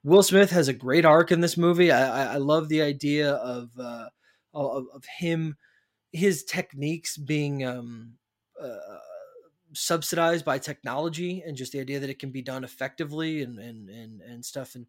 Will Smith has a great arc in this movie. I, I, I love the idea of, uh, of of him, his techniques being um, uh, subsidized by technology and just the idea that it can be done effectively and, and, and, and stuff. And,